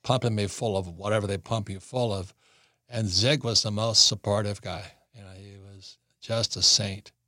pumping me full of whatever they pump you full of and Zig was the most supportive guy you know, he was just a saint